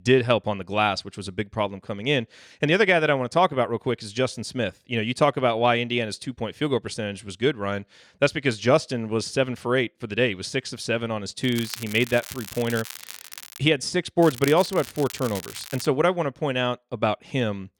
did help on the glass, which was a big problem coming in. And the other guy that I want to talk about real quick is Justin Smith. You know, you talk about why Indiana's two point field goal percentage was good, Ryan. That's because Justin was seven for eight for the day. He was six of seven on his twos. He made that three pointer. He had six boards, but he also had four turnovers. And so what I want to point out about him